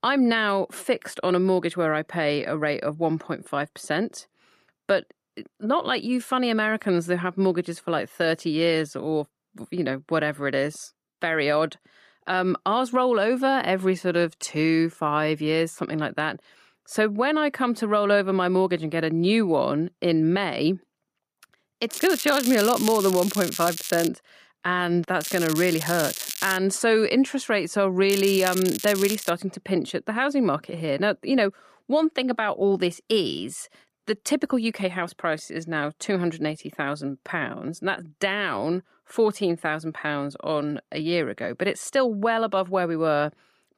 I'm now fixed on a mortgage where I pay a rate of 1.5%. But not like you funny Americans that have mortgages for like 30 years or, you know, whatever it is. Very odd. Um, ours roll over every sort of two, five years, something like that. So when I come to roll over my mortgage and get a new one in May, it's going to charge me a lot more than 1.5%. And that's going to really hurt. And so interest rates are really, um, they're really starting to pinch at the housing market here. Now, you know, one thing about all this is the typical UK house price is now £280,000. And that's down £14,000 on a year ago. But it's still well above where we were